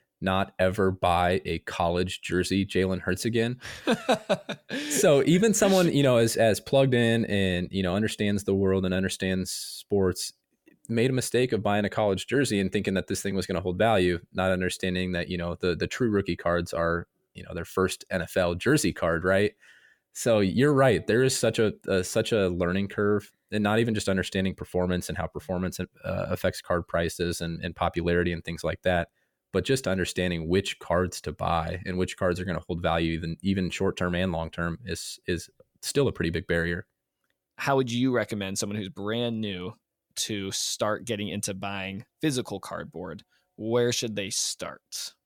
not ever buy a college jersey, Jalen Hurts again. so even someone, you know, as as plugged in and you know, understands the world and understands sports made a mistake of buying a college jersey and thinking that this thing was going to hold value not understanding that you know the the true rookie cards are you know their first NFL jersey card right so you're right there is such a, a such a learning curve and not even just understanding performance and how performance uh, affects card prices and, and popularity and things like that but just understanding which cards to buy and which cards are going to hold value even even short term and long term is is still a pretty big barrier how would you recommend someone who's brand new to start getting into buying physical cardboard, where should they start?